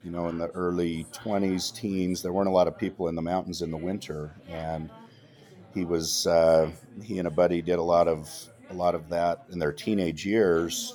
you know in the early 20s teens there weren't a lot of people in the mountains in the winter and he was uh, he and a buddy did a lot of a lot of that in their teenage years